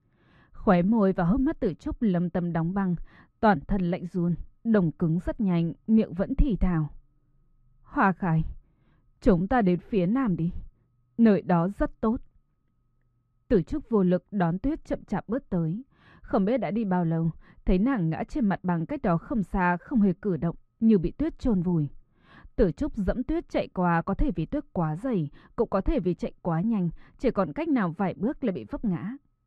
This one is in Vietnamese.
khóe môi và hốc mắt tự trúc lâm tâm đóng băng toàn thân lạnh run đồng cứng rất nhanh miệng vẫn thì thào hoa khai chúng ta đến phía nam đi nơi đó rất tốt tử trúc vô lực đón tuyết chậm chạp bớt tới không biết đã đi bao lâu thấy nàng ngã trên mặt bằng cách đó không xa không hề cử động như bị tuyết chôn vùi Tử Trúc dẫm tuyết chạy qua có thể vì tuyết quá dày, cũng có thể vì chạy quá nhanh, chỉ còn cách nào vài bước là bị vấp ngã.